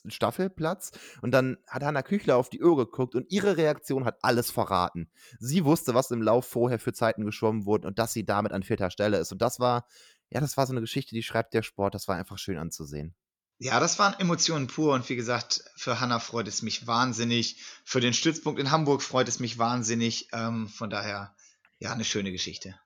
ein Staffelplatz? Und dann hat Hanna Küchler auf die Uhr geguckt und ihre Reaktion hat alles verraten. Sie wusste, was im Lauf vorher für Zeiten geschwommen wurden und dass sie damit an vierter Stelle ist. Und das war, ja, das war so eine Geschichte, die schreibt der Sport. Das war einfach schön anzusehen. Ja, das waren Emotionen pur. Und wie gesagt, für Hanna freut es mich wahnsinnig. Für den Stützpunkt in Hamburg freut es mich wahnsinnig. Ähm, von daher, ja, eine schöne Geschichte.